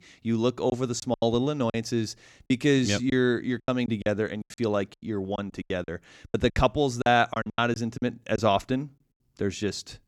you look over the small little annoyances because yep. you're you're coming together and you feel like you're one together but the couples that are not as intimate as often there's just